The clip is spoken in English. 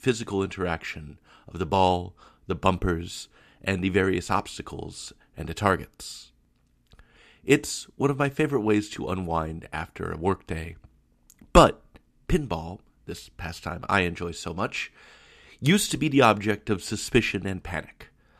physical interaction of the ball, the bumpers, and the various obstacles and the targets. It's one of my favorite ways to unwind after a work day. But pinball this pastime I enjoy so much, used to be the object of suspicion and panic.